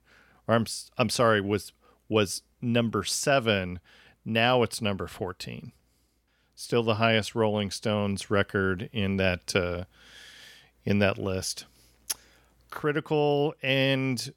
or I'm am I'm sorry was was number 7 now it's number 14 still the highest Rolling Stones record in that uh, in that list critical and